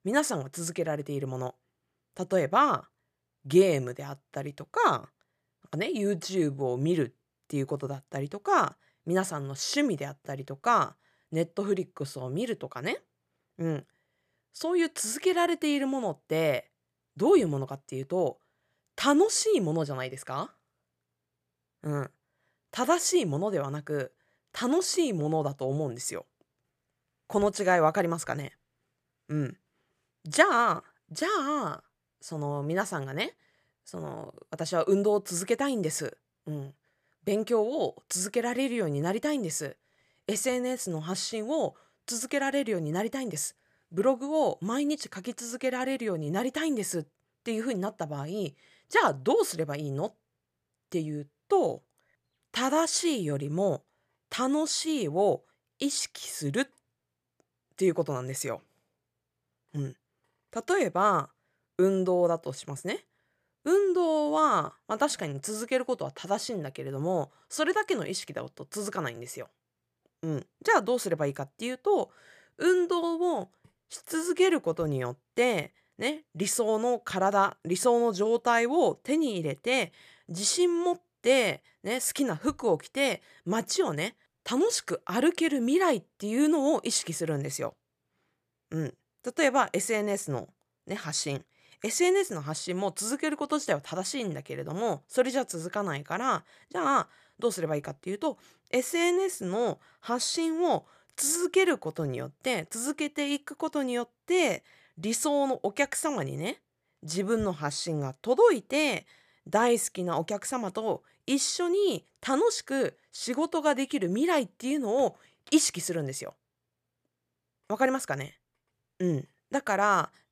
皆さんが続けられているもの例えばゲームであったりとか何かね YouTube を見るっていうことだったりとか皆さんの趣味であったりとか Netflix を見るとかねうんそういう続けられているものってどういうものかっていうと楽しいものじゃないですか。うん。正しいものではなく楽しいものだと思うんですよ。この違いわかりますかね。うん。じゃあじゃあその皆さんがね、その私は運動を続けたいんです。うん。勉強を続けられるようになりたいんです。S.N.S. の発信を続けられるようになりたいんです。ブログを毎日書き続けられるようになりたいんです。っていうふうになった場合。じゃあどうすればいいのっていうとなんですよ、うん、例えば運動だとしますね。運動は、まあ、確かに続けることは正しいんだけれどもそれだけの意識だと続かないんですよ。うん、じゃあどうすればいいかっていうと運動をし続けることによってね、理想の体理想の状態を手に入れて自信持って、ね、好きな服を着て街をね楽しく歩ける未来っていうのを意識するんですよ。うん、例えば SNS の、ね、発信 SNS の発信も続けること自体は正しいんだけれどもそれじゃ続かないからじゃあどうすればいいかっていうと SNS の発信を続けることによって続けていくことによって理想のお客様にね自分の発信が届いて大好きなお客様と一緒に楽しく仕事ができる未来っていうのを意識するんですよわかりますかねうん。だから